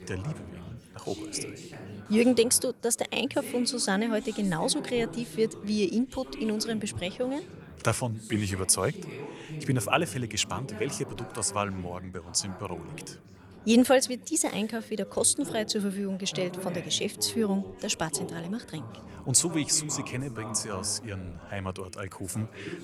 der Liebe wegen nach Oberösterreich. Jürgen, denkst du, dass der Einkauf von Susanne heute genauso kreativ wird wie ihr Input in unseren Besprechungen? Davon bin ich überzeugt. Ich bin auf alle Fälle gespannt, welche Produktauswahl morgen bei uns im Büro liegt. Jedenfalls wird dieser Einkauf wieder kostenfrei zur Verfügung gestellt von der Geschäftsführung der Sparzentrale Macht Trink. Und so wie ich Susi kenne, bringt sie aus ihrem Heimatort Alkhofen